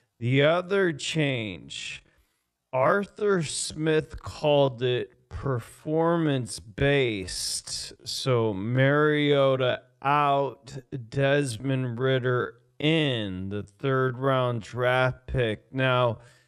the other change arthur smith called it performance based so mariota out desmond ritter in the third round draft pick now